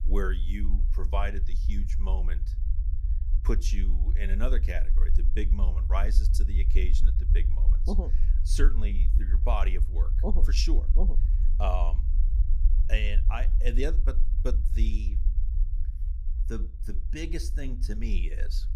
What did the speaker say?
where you provided the huge moment puts you in another category the big moment rises to the occasion at the big moments mm-hmm. certainly through your body of work mm-hmm. for sure mm-hmm. um, and i and the other, but but the the The biggest thing to me is,